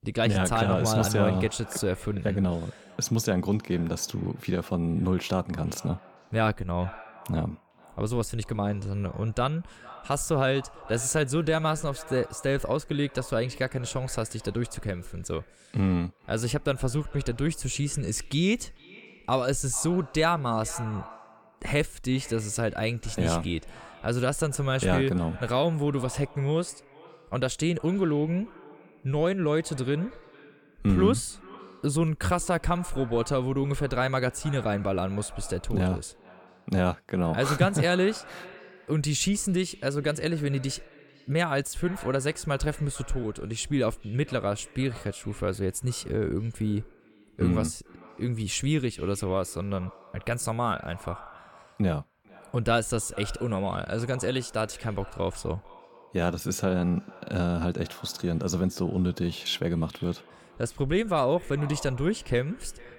die gleichen ja, Zahlen nochmal an neuen ja, Gadgets zu erfüllen. Ja, ja, genau. Es muss ja einen Grund geben, dass du wieder von Null starten kannst. ne Ja, genau. Ja. Aber sowas finde ich gemeint. Und dann hast du halt Das ist halt so dermaßen auf Ste- Stealth ausgelegt, dass du eigentlich gar keine Chance hast, dich da durchzukämpfen. So. Mhm. Also, ich habe dann versucht, mich da durchzuschießen. Es geht, aber es ist so dermaßen heftig, dass es halt eigentlich nicht ja. geht. Also du hast dann zum Beispiel ja, genau. einen Raum, wo du was hacken musst und da stehen ungelogen neun Leute drin mhm. plus so ein krasser Kampfroboter, wo du ungefähr drei Magazine reinballern musst, bis der tot ja. ist. Ja, genau. Also ganz ehrlich und die schießen dich. Also ganz ehrlich, wenn die dich mehr als fünf oder sechs Mal treffen, bist du tot. Und ich spiele auf mittlerer Schwierigkeitsstufe, also jetzt nicht äh, irgendwie irgendwas mhm. irgendwie schwierig oder sowas, sondern halt ganz normal einfach. Ja. Und da ist das echt unnormal. Also ganz ehrlich, da hatte ich keinen Bock drauf so. Ja, das ist halt ein, äh, halt echt frustrierend, also wenn es so unnötig schwer gemacht wird. Das Problem war auch, wenn du dich dann durchkämpfst,